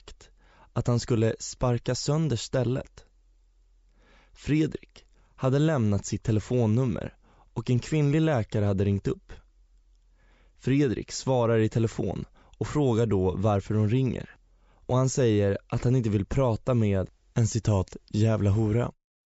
att han skulle sparka sönder stället Fredrik hade lämnat sitt telefonnummer och en kvinnlig läkare hade ringt upp. Fredrik svarar i telefon och frågar då varför hon ringer. Och Han säger att han inte vill prata med en citat ”jävla hora”.